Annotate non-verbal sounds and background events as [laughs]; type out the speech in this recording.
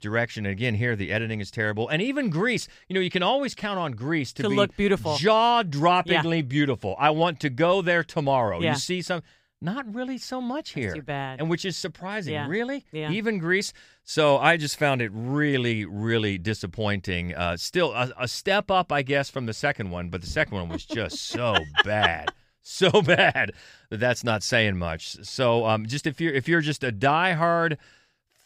direction. Again, here the editing is terrible. And even Greece, you know, you can always count on Greece to, to be look beautiful. Jaw droppingly yeah. beautiful. I want to go there tomorrow. Yeah. You see some not really, so much here. Not too bad, and which is surprising, yeah. really, yeah. even Greece. So I just found it really, really disappointing. Uh Still, a, a step up, I guess, from the second one, but the second one was just so [laughs] bad, so bad that that's not saying much. So um just if you're if you're just a diehard